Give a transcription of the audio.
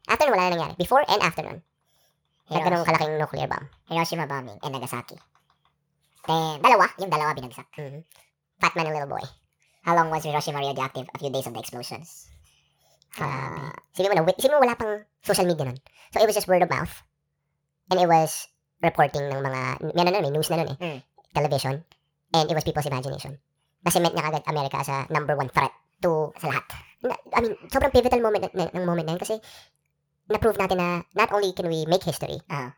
After nun, wala na nangyari. Before and after nun. Nagganong kalaking nuclear bomb. Hiroshima bombing and Nagasaki. Then, dalawa yung dalawa binagsak mm -hmm. fat man and little boy how long was Hiroshi Mario deactive a few days of the explosions uh, uh, Sabi mo na wait mo wala pang social media noon so it was just word of mouth and it was reporting ng mga may, ano na nun, may news na noon eh mm. television and it was people's imagination na-cement niya kagad America as a number one threat to sa lahat. I mean, sobrang pivotal moment na, na, ng moment na yun kasi na-prove natin na not only can we make history, uh-huh.